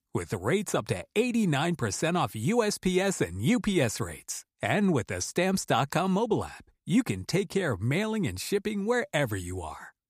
with rates up to 89% off USPS and UPS rates. And with the stamps.com mobile app, you can take care of mailing and shipping wherever you are.